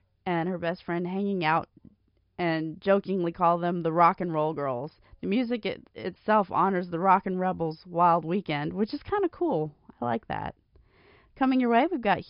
and her best friend hanging out. And jokingly call them the Rock and Roll Girls. The music it, itself honors the Rock and Rebels' wild weekend, which is kind of cool. I like that. Coming your way, we've got